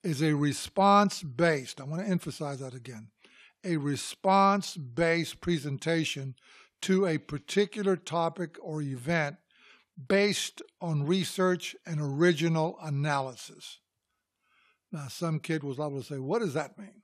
is a response based, I want to emphasize that again, a response based presentation to a particular topic or event based on research and original analysis. Now, some kid was able to say, What does that